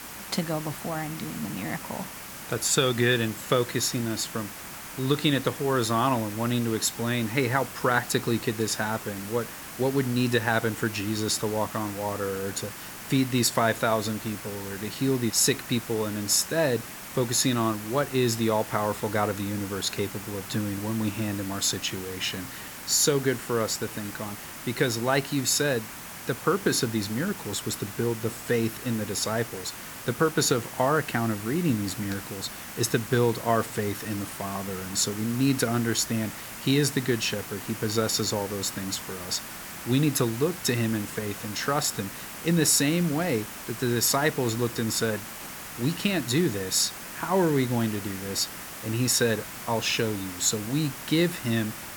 to go before and doing the miracle. That's so good and focusing us from. Looking at the horizontal and wanting to explain, Hey, how practically could this happen? What, what would need to happen for Jesus to walk on water or to feed these 5,000 people or to heal these sick people? And instead focusing on what is the all powerful God of the universe capable of doing when we hand him our situation? So good for us to think on because like you've said, the purpose of these miracles was to build the faith in the disciples. The purpose of our account of reading these miracles is to build our faith in the Father. And so we need to understand He is the Good Shepherd. He possesses all those things for us. We need to look to Him in faith and trust Him in the same way that the disciples looked and said, we can't do this. How are we going to do this? And He said, I'll show you. So, we give him